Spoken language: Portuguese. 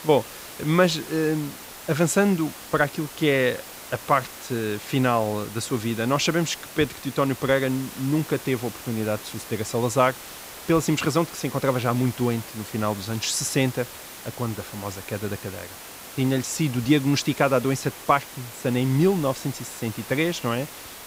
Bom, mas uh, avançando para aquilo que é a parte final da sua vida, nós sabemos que Pedro Titónio Pereira nunca teve a oportunidade de suceder a Salazar. Pela simples razão de que se encontrava já muito doente no final dos anos 60, a quando da famosa queda da cadeira. Tinha-lhe sido diagnosticada a doença de Parkinson em 1963, não é?